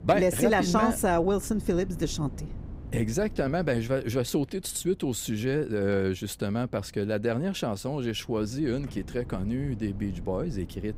ben, laisser rapidement... la chance à Wilson Phillips de chanter. Exactement, ben je, je vais sauter tout de suite au sujet euh, justement parce que la dernière chanson, j'ai choisi une qui est très connue des Beach Boys